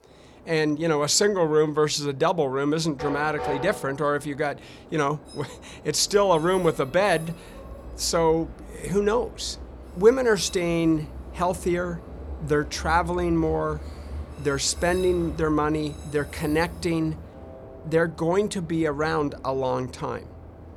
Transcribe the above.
And, you know, a single room versus a double room isn't dramatically different. Or if you've got, you know, it's still a room with a bed. So who knows? Women are staying healthier. They're traveling more, they're spending their money, they're connecting, they're going to be around a long time.